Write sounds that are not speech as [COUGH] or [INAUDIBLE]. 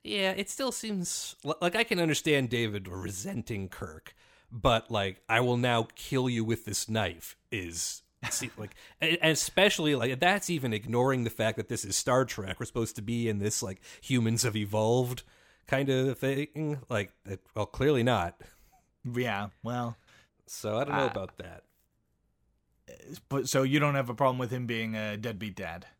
yeah it still seems like i can understand david resenting kirk but like i will now kill you with this knife is see, [LAUGHS] like and especially like that's even ignoring the fact that this is star trek we're supposed to be in this like humans have evolved kind of thing like well clearly not yeah well so i don't uh, know about that but so you don't have a problem with him being a deadbeat dad?